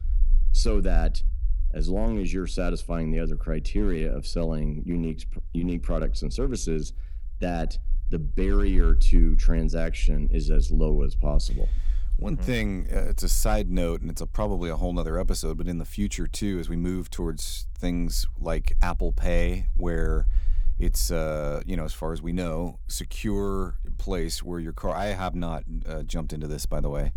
so that as long as you're satisfying the other criteria of selling unique unique products and services that the barrier to transaction is as low as possible. One mm-hmm. thing—it's uh, a side note, and it's a, probably a whole other episode. But in the future, too, as we move towards things like Apple Pay, where it's—you uh, know—as far as we know, secure place where your car—I have not uh, jumped into this, by the way.